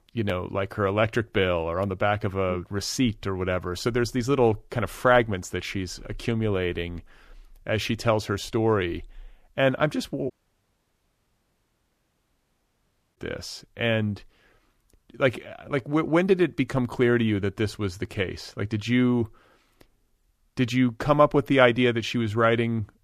you know like her electric bill or on the back of a receipt or whatever so there's these little kind of fragments that she's accumulating as she tells her story and i'm just w- at this and like like when did it become clear to you that this was the case like did you did you come up with the idea that she was writing